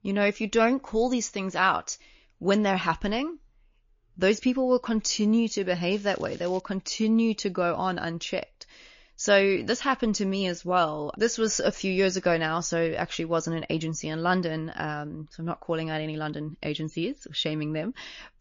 you know, if you don't call these things out when they're happening, those people will continue to behave that way. They will continue to go on unchecked. So, this happened to me as well. This was a few years ago now, so it actually wasn't an agency in London. Um, so, I'm not calling out any London agencies or shaming them.